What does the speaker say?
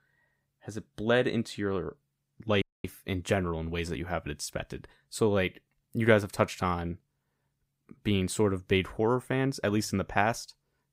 has it bled into your life in general in ways that you haven't expected? So like you guys have touched on being sort of bait horror fans, at least in the past.